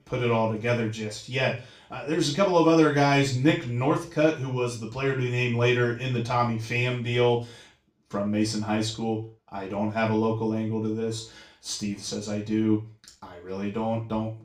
put it all together just yet. Uh, there's a couple of other guys: Nick Northcutt, who was the player to be named later in the Tommy Fam deal from Mason High School. I don't have a local angle to this. Steve says I do. I really don't don't